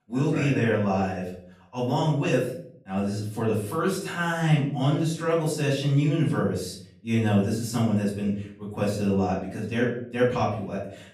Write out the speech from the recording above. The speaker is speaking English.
Will right. be there live along with now this is for the first time on the Struggle Session Universe. You know, this is someone that's been requested a lot because they're, they're popular.